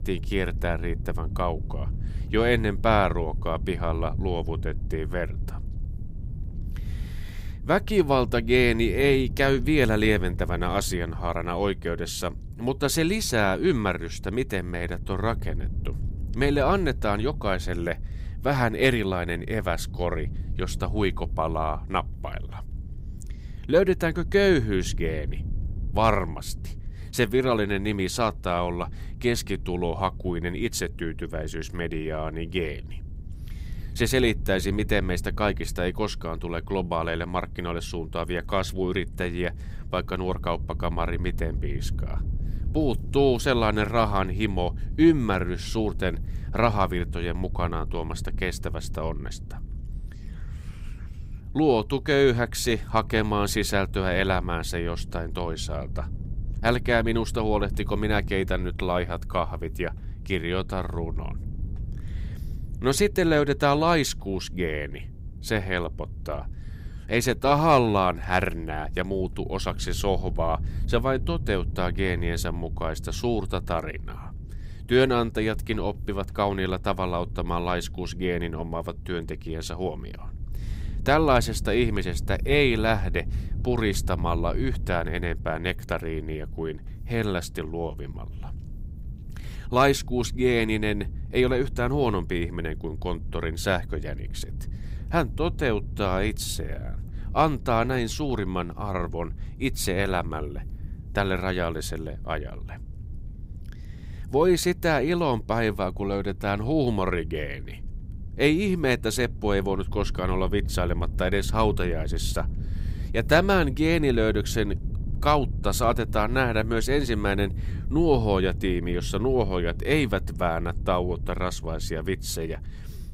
kiertää riittävän kaukaa. Jo ennen pääruokaa pihalla luovutettiin verta. Väkivaltageeni ei käy vielä lieventävänä asianhaarana oikeudessa, mutta se lisää ymmärrystä, miten meidät on rakennettu. Meille annetaan jokaiselle vähän erilainen eväskori, josta huikopalaa nappailla. Löydetäänkö köyhyysgeeni, varmasti. Se virallinen nimi saattaa olla keskitulohakuinen itsetyytyväisyysmediaani geeni. Se selittäisi, miten meistä kaikista ei koskaan tule globaaleille markkinoille suuntaavia kasvuyrittäjiä, vaikka nuorkauppakamari miten piiskaa. Puuttuu sellainen rahan himo, ymmärrys suurten rahavirtojen mukanaan tuomasta kestävästä onnesta luotu köyhäksi hakemaan sisältöä elämäänsä jostain toisaalta. Älkää minusta huolehtiko, minä keitän nyt laihat kahvit ja kirjoitan runon. No sitten löydetään laiskuusgeeni. Se helpottaa. Ei se tahallaan härnää ja muutu osaksi sohvaa, se vain toteuttaa geeniensä mukaista suurta tarinaa. Työnantajatkin oppivat kauniilla tavalla ottamaan laiskuusgeenin omaavat työntekijänsä huomioon tällaisesta ihmisestä ei lähde puristamalla yhtään enempää nektariinia kuin hellästi luovimalla. Laiskuusgeeninen ei ole yhtään huonompi ihminen kuin konttorin sähköjänikset. Hän toteuttaa itseään, antaa näin suurimman arvon itse elämälle tälle rajalliselle ajalle. Voi sitä ilonpäivää, kun löydetään huumorigeeni. Ei ihme, että Seppo ei voinut koskaan olla vitsailematta edes hautajaisissa. Ja tämän geenilöydöksen kautta saatetaan nähdä myös ensimmäinen nuohojatiimi, jossa nuohojat eivät väännä tauotta rasvaisia vitsejä,